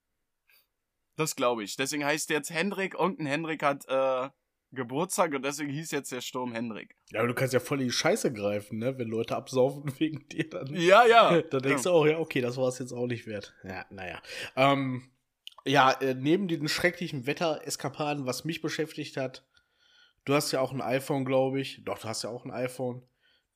Das glaube ich. Deswegen heißt der jetzt Hendrik und Hendrik hat äh Geburtstag und deswegen hieß jetzt der Sturm Hendrik. Ja, aber du kannst ja voll in die Scheiße greifen, ne? Wenn Leute absaufen wegen dir dann. Ja, ja. Dann ja. denkst du auch, ja, okay, das war es jetzt auch nicht wert. Ja, naja. Ähm, ja, neben diesen schrecklichen Wetter was mich beschäftigt hat. Du hast ja auch ein iPhone, glaube ich. Doch, du hast ja auch ein iPhone.